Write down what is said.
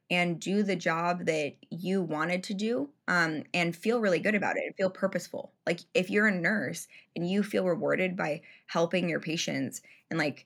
and do the job that you wanted to do um, and feel really good about it, and feel purposeful. like if you're a nurse and you feel rewarded by helping your patients and like